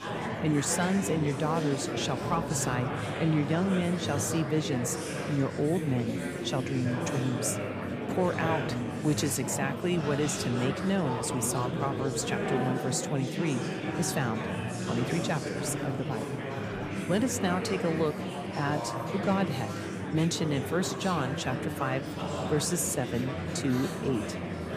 and your sons and your daughters shall prophesy, and your young men shall see visions, and your old men shall dream dreams. Pour out which is exactly what is to make known as we saw in proverbs chapter one verse twenty three is found twenty three chapters of the bible let us now take a look at the godhead mentioned in first john chapter five verses seven to eight